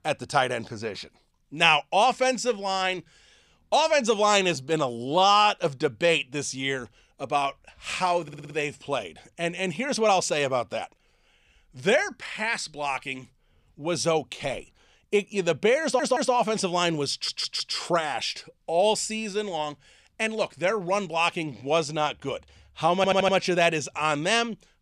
at the tight end position now offensive line Offensive line has been a lot of debate this year about how they've played. And, and here's what I'll say about that. Their pass blocking was okay. It, the Bears' offensive line was trashed all season long. And look, their run blocking was not good. How much of that is on them?